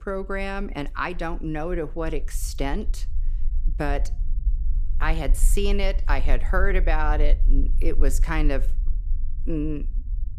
program, and I don't know to what extent, but i had seen it, i had heard about it, and it was kind of